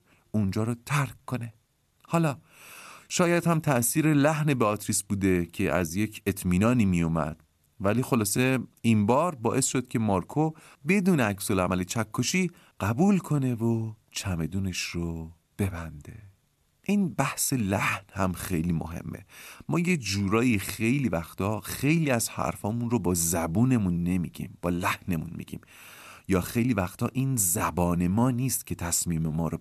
اونجا رو ترک کنه حالا شاید هم تأثیر لحن باتریس بوده که از یک اطمینانی میومد ولی خلاصه این بار باعث شد که مارکو بدون عکس عمل چککشی قبول کنه و چمدونش رو ببنده این بحث لحن هم خیلی مهمه ما یه جورایی خیلی وقتا خیلی از حرفامون رو با زبونمون نمیگیم با لحنمون میگیم یا خیلی وقتا این زبان ما نیست که تصمیم ما رو